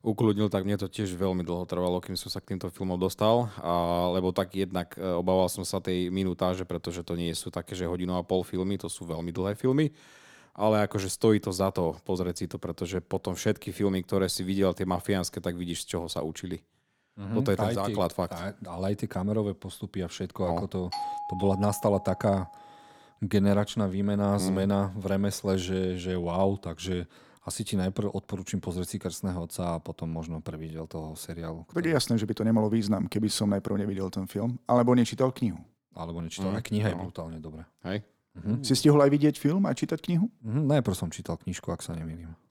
ukľudnil, tak mne to tiež veľmi dlho trvalo, kým som sa k týmto filmom dostal. A, lebo tak jednak obával som sa tej minutáže, pretože to nie sú také, že hodinu a pol filmy, to sú veľmi dlhé filmy. Ale akože stojí to za to pozrieť si to, pretože potom všetky filmy, ktoré si videl tie mafiánske, tak vidíš, z čoho sa učili. Mm-hmm. Toto je ten aj ty, základ fakt. Aj, ale aj tie kamerové postupy a všetko, no. ako to, to bola nastala taká generačná výmena, zmena v remesle, že, že wow, takže asi ti najprv odporúčam pozrieť krstného oca a potom možno previdel toho seriálu. Tak ktorý... to je jasné, že by to nemalo význam, keby som najprv nevidel ten film, alebo nečítal knihu. Alebo nečítal mm. aj kniha, no. je brutálne dobré. Hej? Mm-hmm. Si stihol aj vidieť film a čítať knihu? Mm-hmm. Najprv som čítal knižku, ak sa nemýlim.